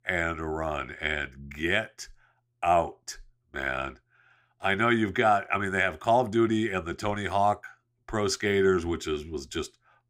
and run and get out man i know you've got i mean they have call of duty and the tony hawk pro skaters which is, was just